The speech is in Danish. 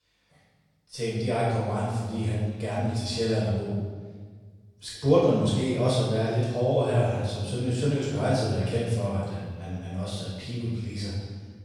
til en direkte konkurrent, fordi han gerne vil til Sjælland og bo. Burde man måske også at være lidt hårdere her, som Sønderjysk har altid været kendt for, at, at man, man også er people pleaser.